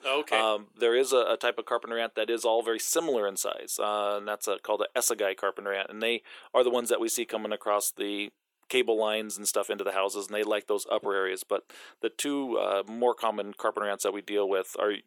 okay um, there is a, a type of carpenter ant that is all very similar in size uh, and that's a, called a esegai carpenter ant and they are the ones that we see coming across the cable lines and stuff into the houses and they like those upper areas but the two uh, more common carpenter ants that we deal with are